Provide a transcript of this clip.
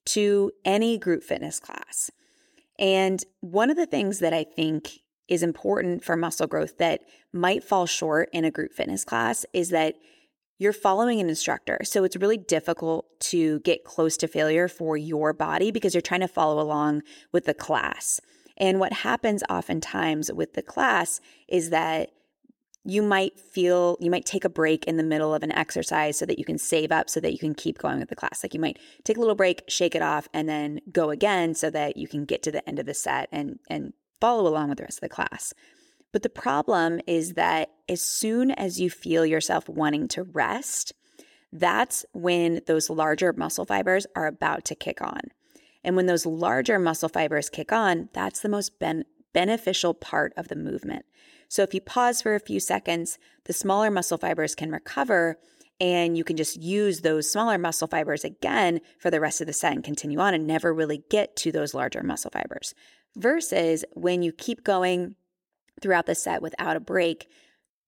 to any group fitness class? And one of the things that I think is important for muscle growth that might fall short in a group fitness class is that you're following an instructor. So it's really difficult to get close to failure for your body because you're trying to follow along with the class. And what happens oftentimes with the class is that you might feel you might take a break in the middle of an exercise so that you can save up so that you can keep going with the class like you might take a little break shake it off and then go again so that you can get to the end of the set and and follow along with the rest of the class but the problem is that as soon as you feel yourself wanting to rest that's when those larger muscle fibers are about to kick on and when those larger muscle fibers kick on that's the most ben Beneficial part of the movement. So, if you pause for a few seconds, the smaller muscle fibers can recover and you can just use those smaller muscle fibers again for the rest of the set and continue on and never really get to those larger muscle fibers. Versus when you keep going throughout the set without a break,